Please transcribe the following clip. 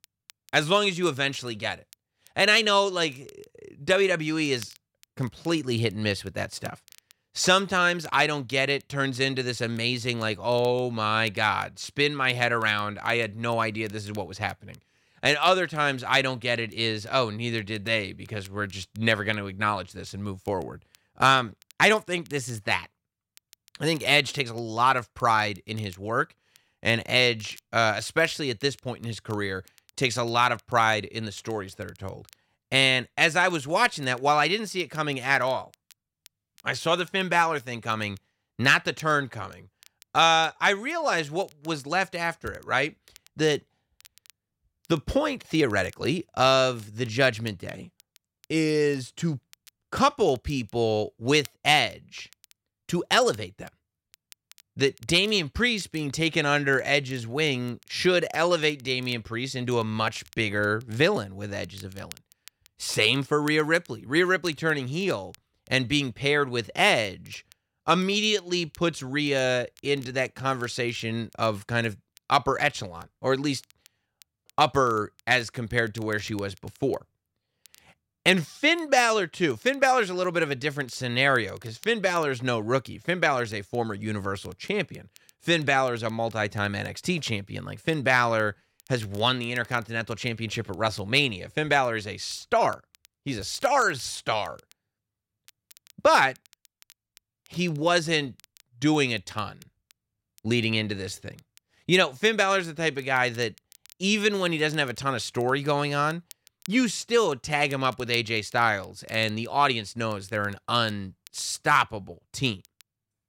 as long as you eventually get it. And I know like WWE is completely hit and miss with that stuff. Sometimes I don't get it turns into this amazing, like, oh my God, spin my head around. I had no idea this is what was happening. And other times I don't get it, is, oh, neither did they, because we're just never going to acknowledge this and move forward. Um, I don't think this is that. I think Edge takes a lot of pride in his work. And Edge, uh, especially at this point in his career, takes a lot of pride in the stories that are told. And as I was watching that, while I didn't see it coming at all, I saw the Finn Balor thing coming, not the turn coming. Uh, I realized what was left after it, right? That. The point theoretically of the judgment day is to couple people with Edge to elevate them. That Damian Priest being taken under Edge's wing should elevate Damian Priest into a much bigger villain, with Edge as a villain. Same for Rhea Ripley. Rhea Ripley turning heel and being paired with Edge immediately puts Rhea into that conversation of kind of upper echelon, or at least. Upper as compared to where she was before. And Finn Balor, too. Finn Balor's a little bit of a different scenario because Finn Balor's no rookie. Finn Balor's a former Universal Champion. Finn Balor's a multi time NXT champion. Like Finn Balor has won the Intercontinental Championship at WrestleMania. Finn Balor is a star. He's a star's star. But he wasn't doing a ton leading into this thing. You know, Finn Balor's the type of guy that. Even when he doesn't have a ton of story going on, you still tag him up with AJ Styles, and the audience knows they're an unstoppable team.